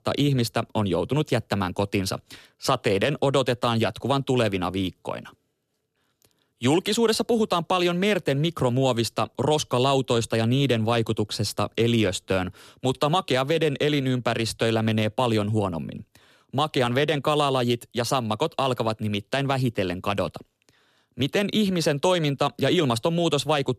ihmistä on joutunut jättämään kotinsa. Sateiden odotetaan jatkuvan tulevina viikkoina. Julkisuudessa puhutaan paljon merten mikromuovista, roskalautoista ja niiden vaikutuksesta eliöstöön, mutta makea veden elinympäristöillä menee paljon huonommin. Makean veden kalalajit ja sammakot alkavat nimittäin vähitellen kadota. Miten ihmisen toiminta ja ilmastonmuutos